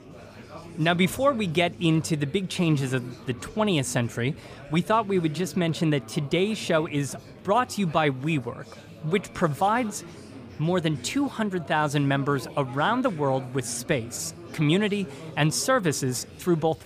Now, before we get into the big changes of the 20th century, we thought we would just mention that today's show is brought to you by WeWork, which provides more than 200,000 members around the world with space, community, and services through both